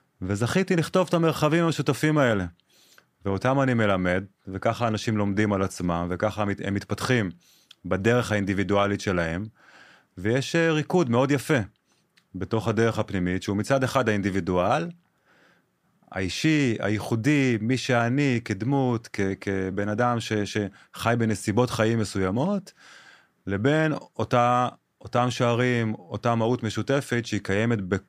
וזכיתי לכתוב את המרחבים המשותפים האלה. ואותם אני מלמד, וככה אנשים לומדים על עצמם, וככה הם מתפתחים בדרך האינדיבידואלית שלהם. ויש ריקוד מאוד יפה בתוך הדרך הפנימית שהוא מצד אחד האינדיבידואל האישי הייחודי מי שאני כדמות כ- כבן אדם ש- שחי בנסיבות חיים מסוימות לבין אותה אותם שערים אותה מהות משותפת שהיא קיימת